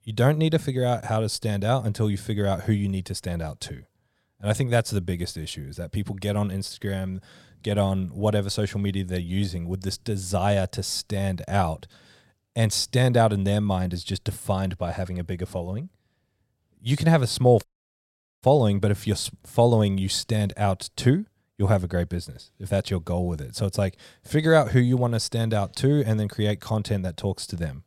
you don't need to figure out how to stand out until you figure out who you need to stand out to. And I think that's the biggest issue is that people get on Instagram, get on whatever social media they're using with this desire to stand out. And stand out in their mind is just defined by having a bigger following you can have a small following but if you're following you stand out to you'll have a great business if that's your goal with it so it's like figure out who you want to stand out to and then create content that talks to them